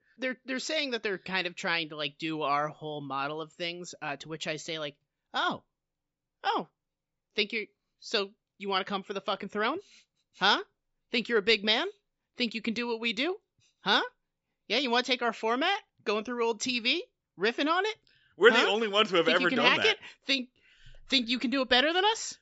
they're they're saying that they're kind of trying to like do our whole model of things uh to which i say like Oh, oh! Think you so? You want to come for the fucking throne, huh? Think you're a big man? Think you can do what we do, huh? Yeah, you want to take our format, going through old TV, riffing on it? Huh? We're the huh? only ones who have Think ever done that. Think you can hack it? Think... Think you can do it better than us?